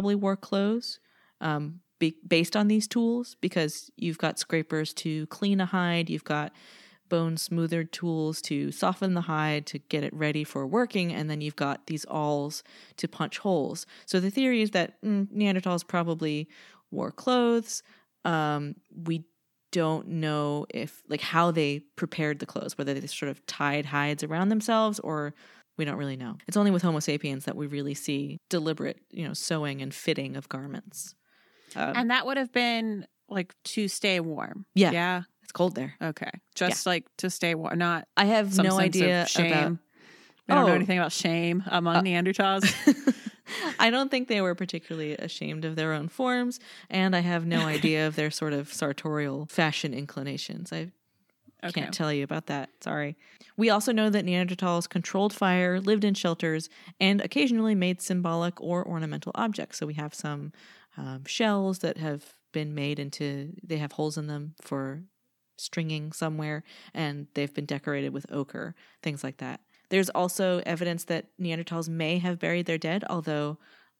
wore clothes, um, be, based on these tools because you've got scrapers to clean a hide. You've got Bone smoother tools to soften the hide to get it ready for working. And then you've got these awls to punch holes. So the theory is that mm, Neanderthals probably wore clothes. um We don't know if, like, how they prepared the clothes, whether they sort of tied hides around themselves or we don't really know. It's only with Homo sapiens that we really see deliberate, you know, sewing and fitting of garments. Um, and that would have been like to stay warm. Yeah. Yeah it's cold there. okay. just yeah. like to stay warm. not. i have no idea. i oh, don't know anything about shame among uh, neanderthals. i don't think they were particularly ashamed of their own forms. and i have no idea of their sort of sartorial fashion inclinations. i okay. can't tell you about that. sorry. we also know that neanderthals controlled fire, lived in shelters, and occasionally made symbolic or ornamental objects. so we have some um, shells that have been made into. they have holes in them for stringing somewhere and they've been decorated with ochre things like that. There's also evidence that Neanderthals may have buried their dead, although